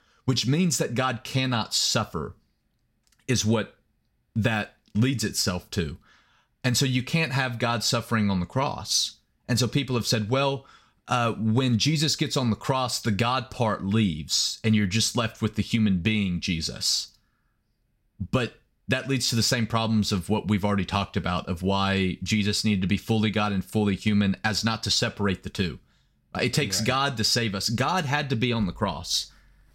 which means that God cannot suffer, is what that leads itself to. And so you can't have God suffering on the cross. And so people have said, well, uh, when Jesus gets on the cross, the God part leaves and you're just left with the human being Jesus. But that leads to the same problems of what we've already talked about of why Jesus needed to be fully god and fully human as not to separate the two it takes yeah. god to save us god had to be on the cross